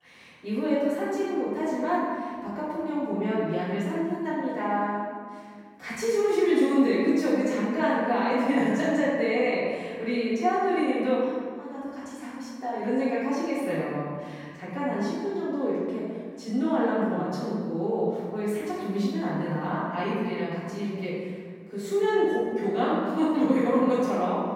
이후에도 산책은 못 하지만 바깥 풍경 보며 위안을 삼는답니다. 같이 주무시면 좋은데, 그쵸그 잠깐 그 아이들이 낮잠 잘때 우리 최한누리님도 아 나도 같이 자고 싶다 이런 생각 하시겠어요. 잠깐 한 10분 정도 이렇게 진동 알람으로 맞춰놓고 어, 살짝 주무시면 안 되나? 아이들이랑 같이 이렇게 그 수면 고, 교감 뭐 이런